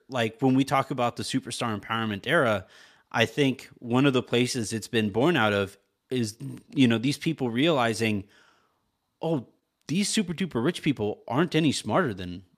like, when we talk about the superstar empowerment era, I think one of the places it's been born out of is you know these people realizing, oh, these super duper rich people aren't any smarter than